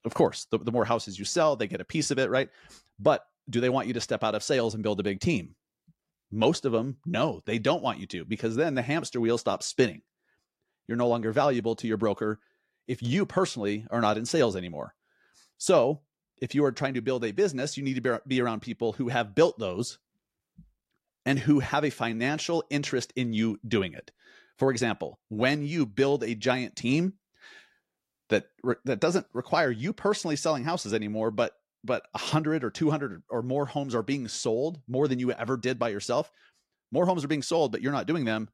Of course, the, the more houses you sell, they get a piece of it, right? But do they want you to step out of sales and build a big team? Most of them, no, they don't want you to because then the hamster wheel stops spinning. You're no longer valuable to your broker if you personally are not in sales anymore. So if you are trying to build a business, you need to be around people who have built those and who have a financial interest in you doing it. For example, when you build a giant team, that, re- that doesn't require you personally selling houses anymore, but, but 100 or 200 or more homes are being sold more than you ever did by yourself. More homes are being sold, but you're not doing them